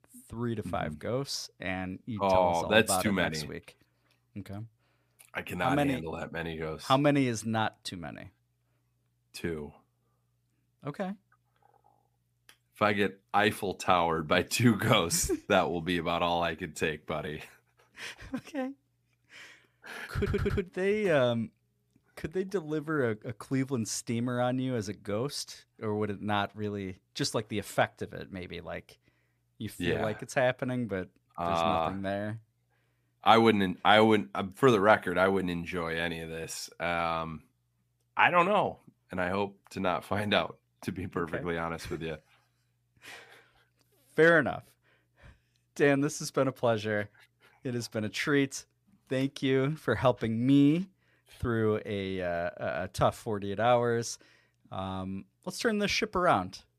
three to five mm-hmm. ghosts, and you tell oh, us all about it next week. Okay. I cannot many, handle that many ghosts. How many is not too many? Two. Okay. If I get Eiffel Towered by two ghosts, that will be about all I can take, buddy. okay. Could they? Um... Could they deliver a, a Cleveland steamer on you as a ghost? Or would it not really just like the effect of it, maybe? Like you feel yeah. like it's happening, but there's uh, nothing there. I wouldn't, I wouldn't, for the record, I wouldn't enjoy any of this. Um, I don't know. And I hope to not find out, to be perfectly okay. honest with you. Fair enough. Dan, this has been a pleasure. It has been a treat. Thank you for helping me through a, uh, a tough 48 hours um, let's turn this ship around